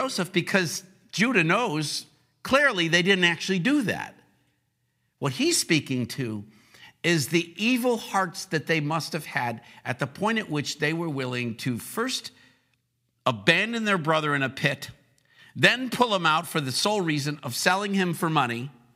because Judah knows clearly they didn't actually do that. What he's speaking to is the evil hearts that they must have had at the point at which they were willing to first abandon their brother in a pit. Then pull him out for the sole reason of selling him for money.